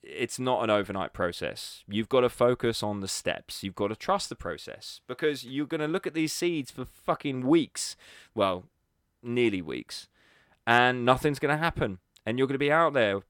it's not an overnight process. You've got to focus on the steps. You've got to trust the process because you're going to look at these seeds for fucking weeks well, nearly weeks and nothing's going to happen. And you're going to be out there